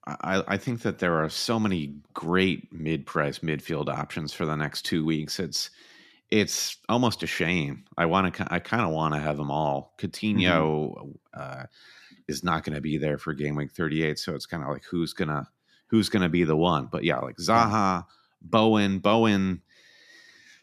i I think that there are so many great mid-price midfield options for the next two weeks. It's it's almost a shame. I want to. I kind of want to have them all. Coutinho mm-hmm. uh, is not going to be there for game week thirty-eight, so it's kind of like who's gonna who's going to be the one. But yeah, like Zaha, yeah. Bowen, Bowen.